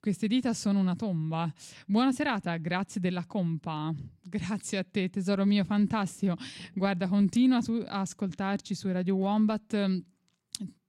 Queste dita sono una tomba. Buona serata, grazie della compa. Grazie a te, tesoro mio, fantastico. Guarda, continua a ascoltarci su Radio Wombat.